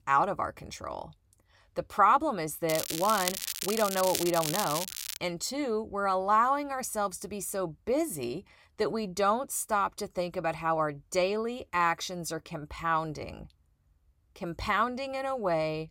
out of our control. The problem is that, one, we don't know what we don't know. And two, we're allowing ourselves to be so busy that we don't stop to think about how our daily actions are compounding, compounding in a way